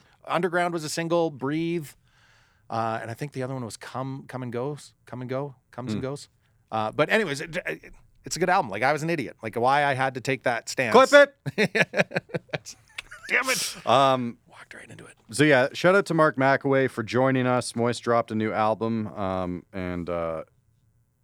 Underground was a single. Breathe, uh, and I think the other one was Come, Come and Go. Come and Go, Comes mm. and Goes. Uh, but anyways, it, it's a good album. Like I was an idiot. Like why I had to take that stance. Clip it. Damn it. um, right into it so yeah shout out to mark mcaway for joining us moist dropped a new album um, and uh,